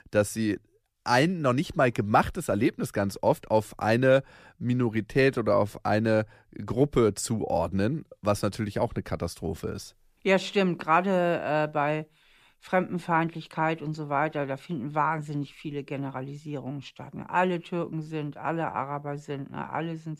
dass sie ein noch nicht mal gemachtes Erlebnis ganz oft auf eine Minorität oder auf eine Gruppe zuordnen, was natürlich auch eine Katastrophe ist. Ja, stimmt, gerade äh, bei Fremdenfeindlichkeit und so weiter, da finden wahnsinnig viele Generalisierungen statt. Ne? Alle Türken sind, alle Araber sind, ne? alle sind